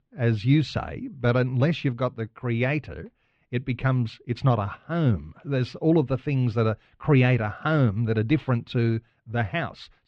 as you say, but unless you've got the creator. It becomes, it's not a home. There's all of the things that are, create a home that are different to the house.